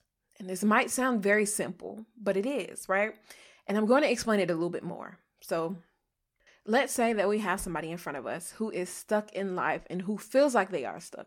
And this might sound very simple, but it is, right? And I'm going to explain it a little bit more. So, let's say that we have somebody in front of us who is stuck in life and who feels like they are